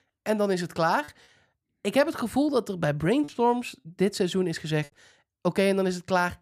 en dan is het klaar. Ik heb het gevoel dat er bij Brainstorms dit seizoen is gezegd, oké okay, en dan is het klaar